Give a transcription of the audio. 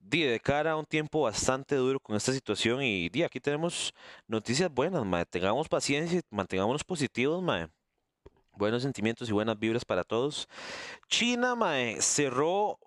di, de cara a un tiempo bastante duro con esta situación y di, aquí tenemos noticias buenas, Mae. Tengamos paciencia, mantengámonos positivos, Mae. Buenos sentimientos y buenas vibras para todos. China mae, cerró